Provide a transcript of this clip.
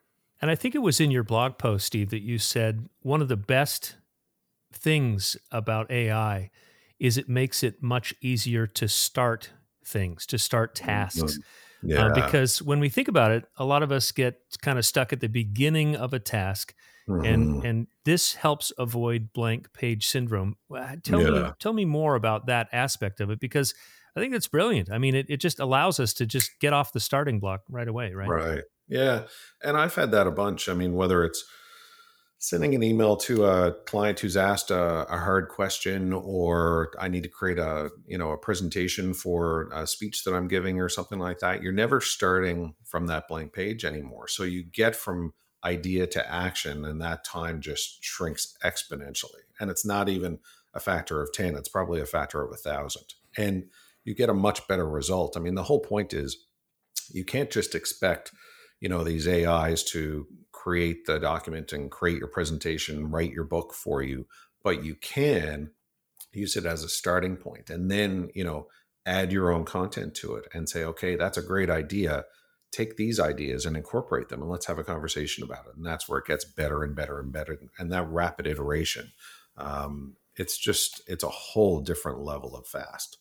And I think it was in your blog post, Steve, that you said one of the best things about AI is it makes it much easier to start things, to start tasks. Yeah. Uh, because when we think about it, a lot of us get kind of stuck at the beginning of a task. Mm-hmm. And and this helps avoid blank page syndrome. Tell yeah. me tell me more about that aspect of it because I think that's brilliant. I mean, it, it just allows us to just get off the starting block right away, right? Right. Yeah. And I've had that a bunch. I mean, whether it's sending an email to a client who's asked a, a hard question or I need to create a, you know, a presentation for a speech that I'm giving or something like that, you're never starting from that blank page anymore. So you get from idea to action and that time just shrinks exponentially and it's not even a factor of 10 it's probably a factor of a thousand. And you get a much better result. I mean the whole point is you can't just expect you know these AIs to create the document and create your presentation, write your book for you but you can use it as a starting point and then you know add your own content to it and say okay that's a great idea take these ideas and incorporate them and let's have a conversation about it and that's where it gets better and better and better and that rapid iteration um, it's just it's a whole different level of fast.